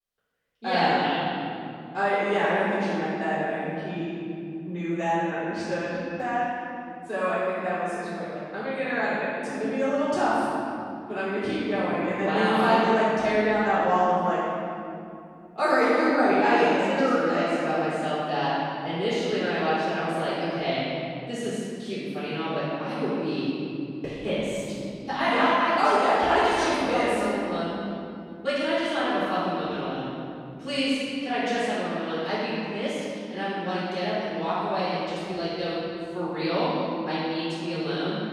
Yeah, um, no. I know. Yeah, I don't think she meant that. And I think he knew that and understood that. So I think that was his way of like, I'm going to get her out of it. It's going to be a little tough, but I'm going to keep going. And then wow, you finally I... like tear down that wall of like, all right, you're right. Yeah, I, I guess I just realized I... about myself that initially when I watched that, I was like, okay, this is cute and funny and all, but I would be pissed I, yeah. I i oh like, yeah can i just not have pissed. a fucking moment alone like can i just not have a fucking moment alone please can i just have a moment alone i'd be pissed and i would want to get up and walk away and just be like no for real i need to be alone